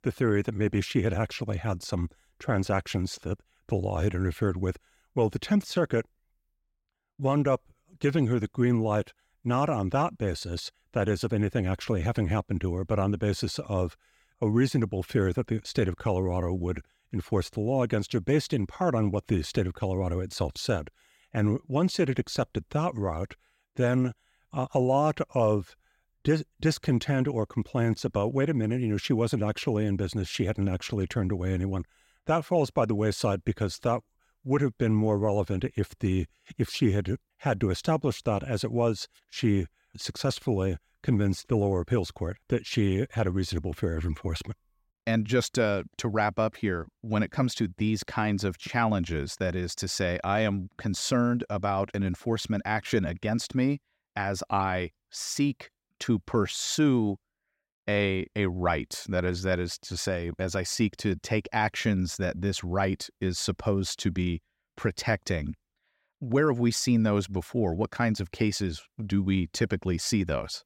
the theory that maybe she had actually had some transactions that. The law had interfered with. Well, the Tenth Circuit wound up giving her the green light, not on that basis, that is, of anything actually having happened to her, but on the basis of a reasonable fear that the state of Colorado would enforce the law against her, based in part on what the state of Colorado itself said. And once it had accepted that route, then uh, a lot of dis- discontent or complaints about wait a minute, you know, she wasn't actually in business, she hadn't actually turned away anyone that falls by the wayside because that would have been more relevant if the if she had had to establish that as it was she successfully convinced the lower appeals court that she had a reasonable fear of enforcement and just uh, to wrap up here when it comes to these kinds of challenges that is to say I am concerned about an enforcement action against me as i seek to pursue a, a right that is that is to say as I seek to take actions that this right is supposed to be protecting where have we seen those before? what kinds of cases do we typically see those?